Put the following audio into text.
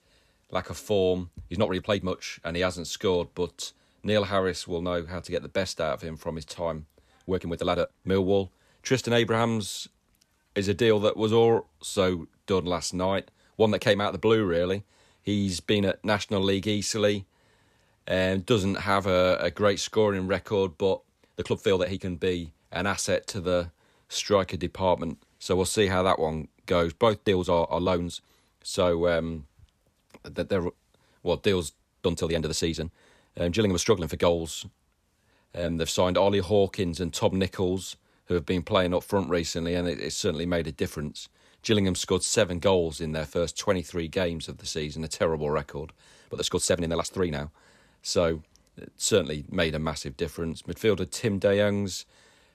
lack of form. He's not really played much, and he hasn't scored, but. Neil Harris will know how to get the best out of him from his time working with the lad at Millwall. Tristan Abraham's is a deal that was also done last night, one that came out of the blue, really. He's been at National League easily and doesn't have a, a great scoring record, but the club feel that he can be an asset to the striker department. So we'll see how that one goes. Both deals are, are loans, so that um, they're well deals done till the end of the season. Um, gillingham are struggling for goals. Um, they've signed ollie hawkins and tom nicholls, who have been playing up front recently, and it's it certainly made a difference. gillingham scored seven goals in their first 23 games of the season, a terrible record, but they've scored seven in their last three now. so it certainly made a massive difference. midfielder tim De